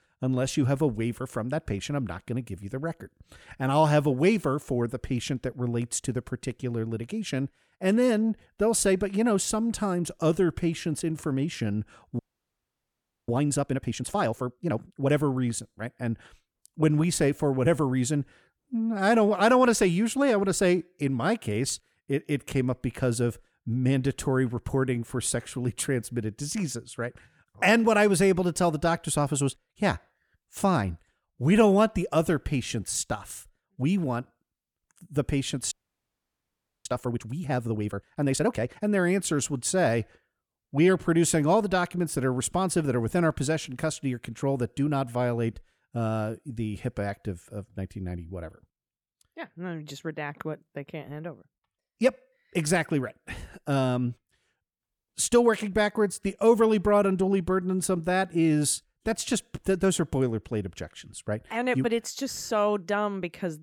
unless you have a waiver from that patient, I'm not going to give you the record, and I'll have a waiver for the patient that relates to the particular litigation. And then they'll say, but you know, sometimes other patients' information winds up in a patient's file for you know whatever reason, right? And when we say for whatever reason, I don't, I don't want to say usually. I want to say in my case, it it came up because of. Mandatory reporting for sexually transmitted diseases, right? And what I was able to tell the doctor's office was, yeah, fine. We don't want the other patient's stuff. We want the patient's stuff for which we have the waiver. And they said, okay. And their answers would say, we are producing all the documents that are responsive, that are within our possession, custody, or control, that do not violate uh, the HIPAA Act of 1990, whatever. Yeah. And just redact what they can't hand over. Yep. Exactly right. Um, still working backwards. The overly broad and duly burden and some that is, that's just, th- those are boilerplate objections, right? And it, you, but it's just so dumb because